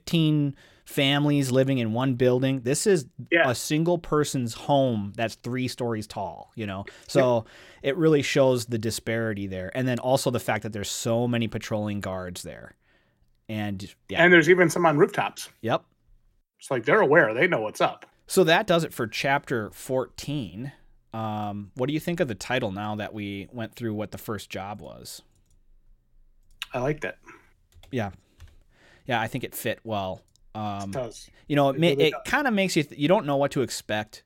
families living in one building this is yeah. a single person's home that's three stories tall you know so yeah. it really shows the disparity there and then also the fact that there's so many patrolling guards there and yeah. and there's even some on rooftops yep it's like they're aware they know what's up so that does it for chapter 14 um what do you think of the title now that we went through what the first job was i liked it yeah yeah i think it fit well um it does. you know it, it, ma- really it kind of makes you th- you don't know what to expect